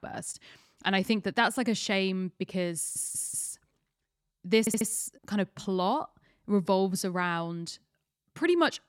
And I think that that's like a shame because this kind of plot revolves around pretty much